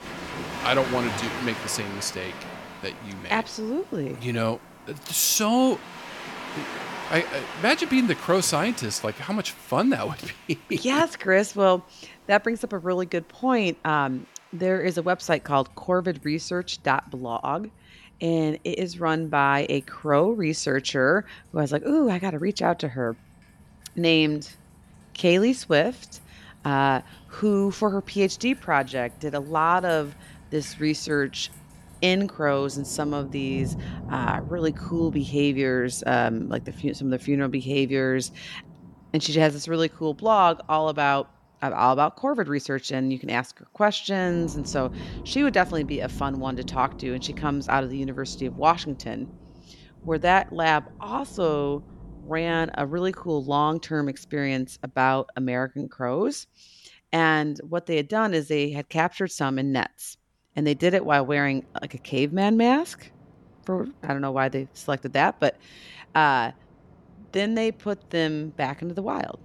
i don't want to do make the same mistake that you made absolutely you know so I, I imagine being the crow scientist. Like how much fun that would be. yes, Chris. Well, that brings up a really good point. Um, there is a website called corvidresearch.blog, and it is run by a crow researcher who I was like, ooh, I gotta reach out to her, named Kaylee Swift, uh, who for her PhD project did a lot of this research in crows and some of these uh really cool behaviors um like the fu- some of the funeral behaviors and she has this really cool blog all about uh, all about corvid research and you can ask her questions and so she would definitely be a fun one to talk to and she comes out of the University of Washington where that lab also ran a really cool long-term experience about American crows and what they had done is they had captured some in nets and they did it while wearing like a caveman mask for i don't know why they selected that but uh, then they put them back into the wild